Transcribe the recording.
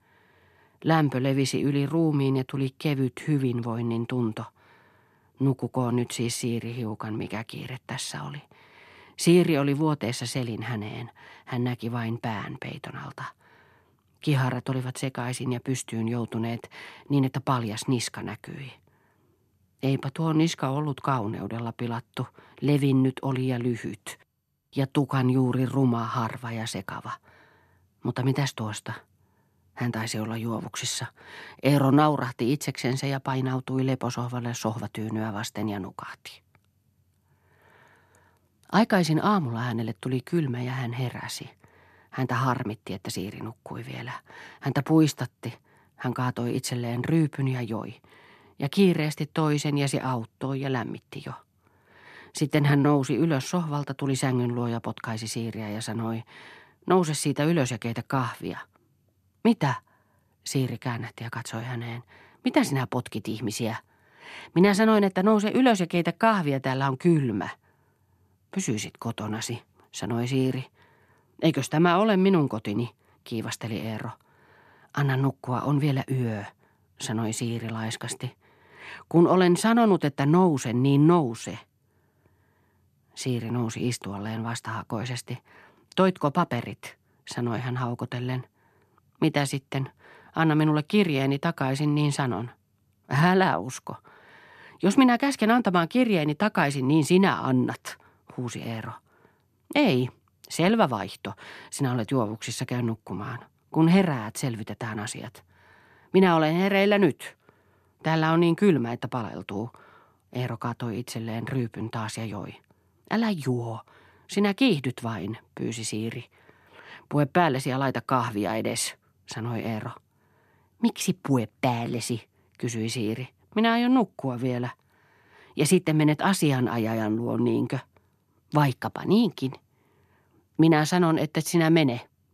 Lämpö levisi yli ruumiin ja tuli kevyt hyvinvoinnin tunto. Nukukoon nyt siis Siiri hiukan, mikä kiire tässä oli. Siiri oli vuoteessa selin häneen. Hän näki vain pään peiton alta. Kiharat olivat sekaisin ja pystyyn joutuneet niin, että paljas niska näkyi. Eipä tuo niska ollut kauneudella pilattu, levinnyt oli ja lyhyt, ja tukan juuri ruma, harva ja sekava. Mutta mitäs tuosta? Hän taisi olla juovuksissa. Eero naurahti itseksensä ja painautui leposohvalle sohvatyynnyä vasten ja nukahti. Aikaisin aamulla hänelle tuli kylmä ja hän heräsi. Häntä harmitti, että siiri nukkui vielä. Häntä puistatti. Hän kaatoi itselleen ryypyn ja joi. Ja kiireesti toisen ja se auttoi ja lämmitti jo. Sitten hän nousi ylös sohvalta, tuli sängyn luo potkaisi siiriä ja sanoi, nouse siitä ylös ja keitä kahvia. Mitä? Siiri käännätti ja katsoi häneen. Mitä sinä potkit ihmisiä? Minä sanoin, että nouse ylös ja keitä kahvia, täällä on kylmä. Pysyisit kotonasi, sanoi siiri. Eikös tämä ole minun kotini, kiivasteli Eero. Anna nukkua, on vielä yö, sanoi Siiri laiskasti. Kun olen sanonut, että nouse, niin nouse. Siiri nousi istualleen vastahakoisesti. Toitko paperit, sanoi hän haukotellen. Mitä sitten? Anna minulle kirjeeni takaisin, niin sanon. Älä usko. Jos minä käsken antamaan kirjeeni takaisin, niin sinä annat, huusi Eero. Ei, Selvä vaihto, sinä olet juovuksissa käy nukkumaan. Kun heräät, selvitetään asiat. Minä olen hereillä nyt. Täällä on niin kylmä, että paleltuu. Eero katoi itselleen ryypyn taas ja joi. Älä juo, sinä kiihdyt vain, pyysi Siiri. Pue päällesi ja laita kahvia edes, sanoi Eero. Miksi pue päällesi, kysyi Siiri. Minä aion nukkua vielä. Ja sitten menet asianajajan luo, niinkö? Vaikkapa niinkin. Minä sanon, että sinä mene,